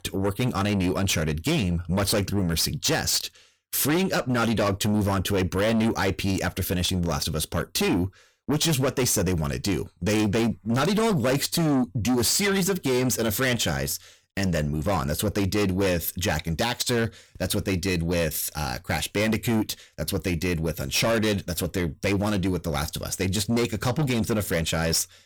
working on a new Uncharted game, much like the rumors suggest, freeing up Naughty Dog to move on to a brand new IP after finishing The Last of Us Part 2, which is what they said they want to do. They they Naughty Dog likes to do a series of games and a franchise. And then move on. That's what they did with Jack and Daxter. That's what they did with uh, Crash Bandicoot. That's what they did with Uncharted. That's what they they want to do with The Last of Us. They just make a couple games in a franchise,